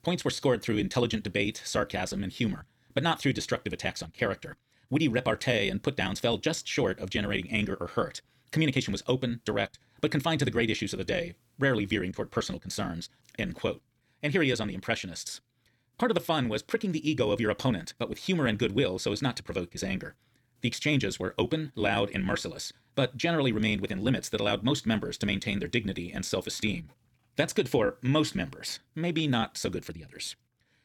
Points were scored through intelligent debate, sarcasm, and humor, but not through destructive attacks on character. Witty repartee and put downs fell just short of generating anger or hurt. Communication was open, direct, but confined to the great issues of the day, rarely veering toward personal concerns. End quote. And here he is on the Impressionists. Part of the fun was pricking the ego of your opponent, but with humor and goodwill so as not to provoke his anger. The exchanges were open, loud, and merciless, but generally remained within limits that allowed most members to maintain their dignity and self-esteem. That's good for most members, maybe not so good for the others.